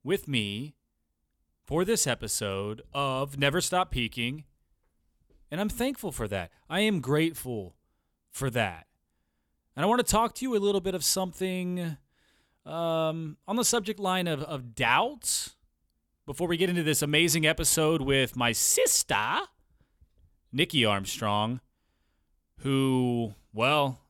with me for this episode of Never Stop Peeking. And I'm thankful for that. I am grateful for that. And I want to talk to you a little bit of something um, on the subject line of, of doubts. Before we get into this amazing episode with my sister Nikki Armstrong, who, well,